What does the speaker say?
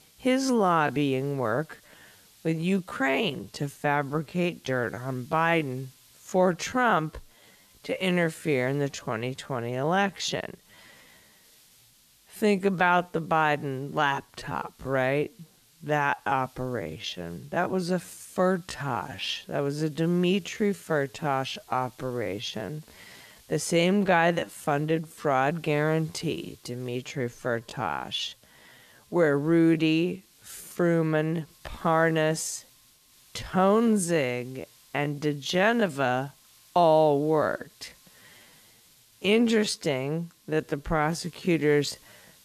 his lobbying work with Ukraine to fabricate dirt on Biden for Trump to interfere in the 2020 election. Think about the Biden laptop, right? That operation. That was a Furtash. That was a Dmitry Furtash operation, the same guy that funded fraud guarantee, Dmitry Furtash, where Rudy, Fruman, Parnas, Tonzig, and DeGeneva all worked. Interesting that the prosecutors